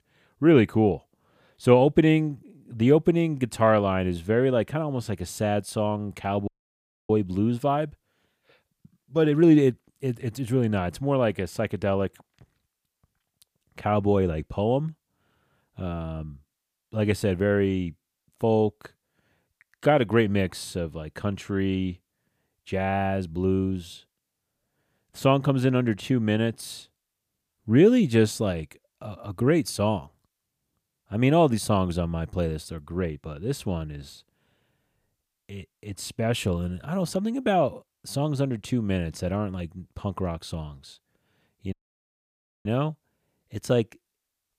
Really cool so opening the opening guitar line is very like kind of almost like a sad song cowboy blues vibe but it really it, it it's really not it's more like a psychedelic cowboy like poem um, like i said very folk got a great mix of like country jazz blues the song comes in under two minutes really just like a, a great song I mean, all these songs on my playlist are great, but this one is—it it's special. And I don't know something about songs under two minutes that aren't like punk rock songs. You know, it's like